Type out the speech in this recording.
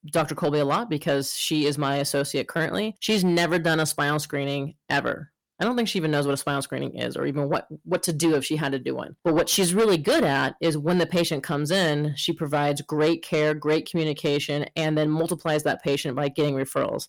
Dr. Colby a lot because she is my associate currently. She's never done a spinal screening ever. I don't think she even knows what a spinal screening is or even what what to do if she had to do one. But what she's really good at is when the patient comes in, she provides great care, great communication, and then multiplies that patient by getting referrals.